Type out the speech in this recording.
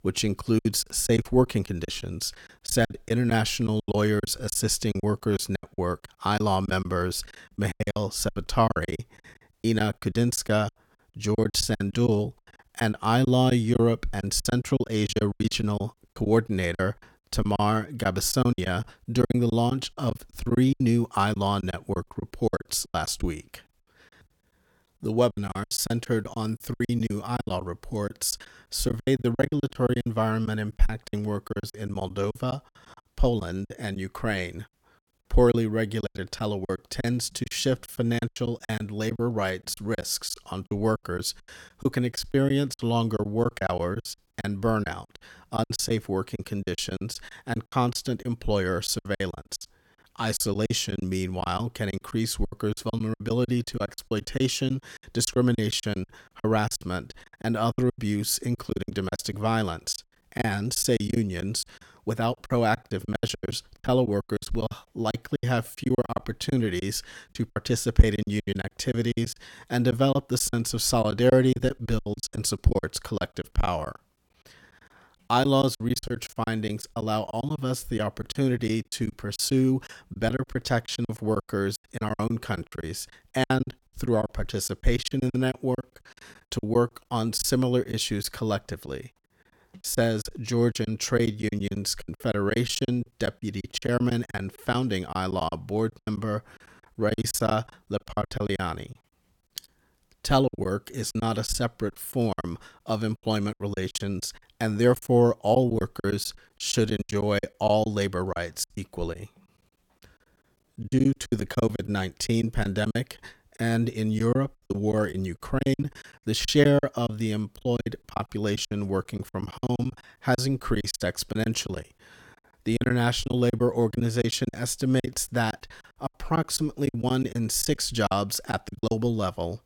which includes safe working conditions, said International Lawyers Assisting Workers Network ILAW members Mihail Sabatari, Ina Kudinska, George Sandul, and ILAW Europe and Central Asia Regional Coordinator. Tamar Gabisonia during the launch of three new ILAW network reports last week. The webinar, centered on three new ILAW reports, surveyed the regulatory environment impacting workers in Moldova, Poland, and Ukraine. Poorly regulated telework tends to shift financial and labor rights risks onto workers who can experience longer work hours and burnout. Unsafe working conditions, and constant employer surveillance. Isolation, meanwhile, can increase workers' vulnerability to exploitation, discrimination, harassment, and other abuse, including domestic violence. And, say unions, without proactive measures, teleworkers will likely have fewer opportunities to participate in union activities and develop the sense of solidarity that builds and supports collective power. ILAW's research findings allow all of us the opportunity to pursue better protection of workers in our own countries and through our participation in the network to work on similar issues collectively, says Georgian Trade Union's Confederation, deputy chairman and founding ILAW board member Raisa Lepartliani. Telework is not a separate form of employment relations, and therefore all workers should enjoy all labor rights equally. Due to the COVID 19 pandemic and in Europe, the war in Ukraine, the share of the employed population working from home has increased exponentially. The International Labor Organization estimates that approximately one in six jobs at the global level.